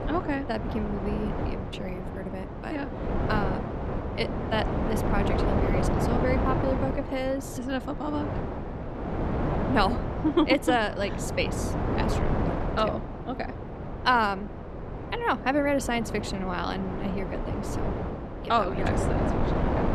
Okay, that became a movie. I'm sure you've heard of it. But yeah, um, it that this project Hail Mary is also a very popular book of his. Is it a football book? No, it's a like space astronaut book. Too. Oh, okay. Um, I don't know. I haven't read a science fiction in a while, and I hear good things. So, give oh yeah, science fiction. Okay,